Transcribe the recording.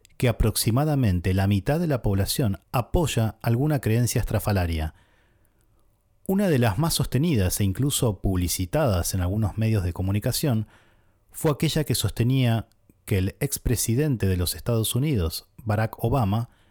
que aproximadamente la mitad de la población apoya alguna creencia estrafalaria. Una de las más sostenidas e incluso publicitadas en algunos medios de comunicación fue aquella que sostenía que el expresidente de los Estados Unidos, Barack Obama,